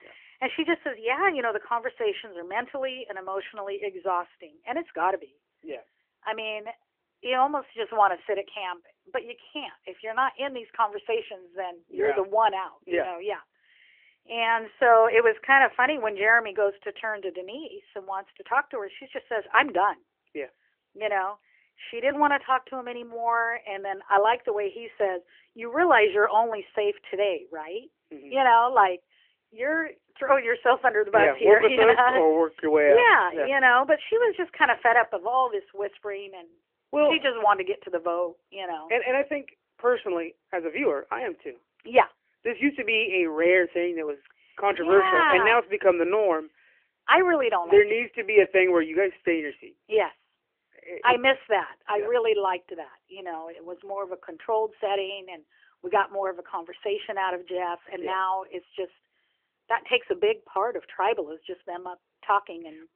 and she just says yeah you know the conversations are mentally and emotionally exhausting and it's gotta be yeah I mean you almost just want to sit at camp but you can't if you're not in these conversations then you're yeah. the one out you yeah. know yeah And so it was kind of funny when Jeremy goes to turn to Denise and wants to talk to her she just says I'm done yeah you know she didn't want to talk to him anymore and then I like the way he says you realize you're only safe today right mm-hmm. you know like you're throwing yourself under the bus yeah, here. Work with you us know? Or work your way up. Yeah, yeah, you know, but she was just kind of fed up of all this whispering and well, she just wanted to get to the vote, you know. And and I think personally, as a viewer, I am too. Yeah. This used to be a rare thing that was controversial yeah. and now it's become the norm. I really don't there like There needs it. to be a thing where you guys stay in your seat. Yes. It's, I miss that. Yeah. I really liked that. You know, it was more of a controlled setting and we got more of a conversation out of Jeff, and yeah. now it's just that takes a big part of tribal is just them up talking and